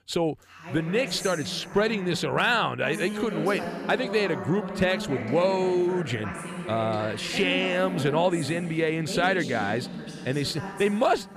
So the Knicks started spreading this around. I, they couldn't wait. I think they had a group text with Woj and uh, Shams and all these NBA insider guys, and they they